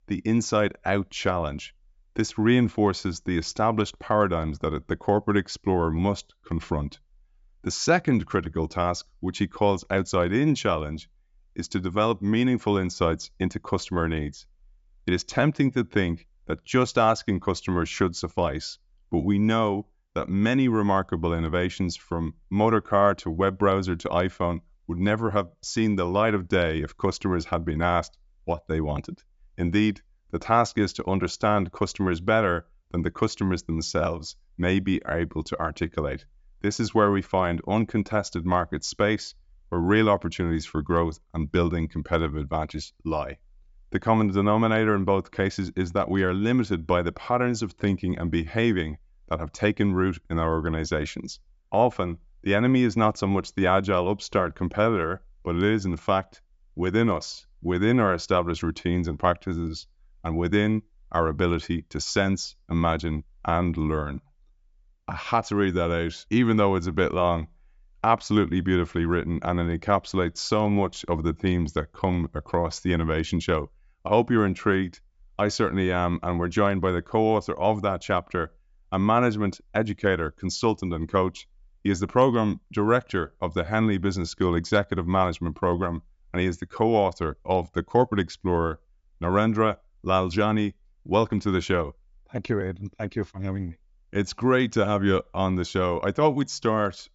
the Inside Out Challenge this reinforces the established paradigms that the corporate explorer must confront the second critical task which he calls outside in challenge is to develop meaningful insights into customer needs it is tempting to think that just asking customers should suffice but we know that many remarkable innovations from motor car to web browser to iphone would never have seen the light of day if customers had been asked what they wanted indeed The task is to understand customers better than the customers themselves may be able to articulate. This is where we find uncontested market space where real opportunities for growth and building competitive advantages lie. The common denominator in both cases is that we are limited by the patterns of thinking and behaving that have taken root in our organizations. Often, the enemy is not so much the agile upstart competitor, but it is, in fact, within us, within our established routines and practices. And within our ability to sense, imagine, and learn. I had to read that out, even though it's a bit long. Absolutely beautifully written, and it encapsulates so much of the themes that come across the Innovation Show. I hope you're intrigued. I certainly am. And we're joined by the co author of that chapter, a management educator, consultant, and coach. He is the program director of the Henley Business School Executive Management Program, and he is the co author of The Corporate Explorer, Narendra laljani welcome to the show thank you aiden thank you for having me it's great to have you on the show i thought we'd start